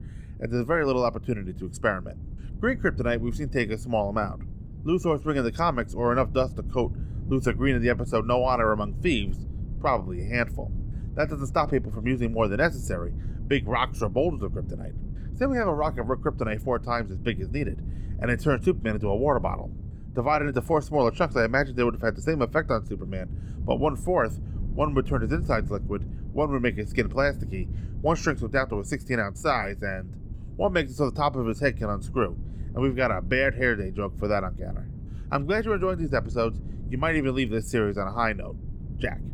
and there's very little opportunity to experiment. Green kryptonite we've seen take a small amount. Luthor's ring in the comics, or enough dust to coat Luthor green in the episode No Honor Among Thieves, probably a handful. That doesn't stop people from using more than necessary, big rocks or boulders of kryptonite. Say we have a rock of kryptonite four times as big as needed, and it turns Superman into a water bottle. Divided into four smaller chunks, I imagine they would have had the same effect on Superman, but one fourth, one would turn his insides liquid, one would make his skin plasticky, one shrinks down to a 16 ounce size, and one makes it so the top of his head can unscrew. And we've got a beard Hair Day joke for that on counter. I'm glad you're enjoying these episodes. You might even leave this series on a high note. Jack.